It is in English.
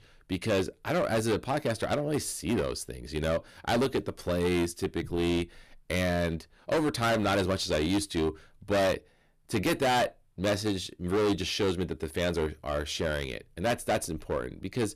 because I don't, as a podcaster, I don't really see those things. You know, I look at the plays typically, and over time, not as much as I used to. But to get that message really just shows me that the fans are, are sharing it, and that's that's important because